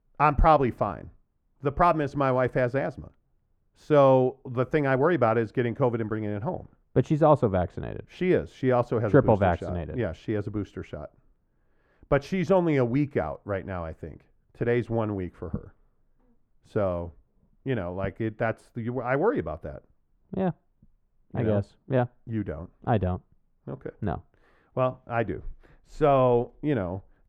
I'm probably fine. The problem is my wife has asthma, so the thing I worry about is getting COVID and bringing it home. But she's also vaccinated. She is. She also has triple a booster vaccinated. Shot. Yeah, she has a booster shot. But she's only a week out right now. I think today's one week for her. So, you know, like it. That's the, I worry about that. Yeah, you I know? guess. Yeah, you don't. I don't. Okay. No well i do so you know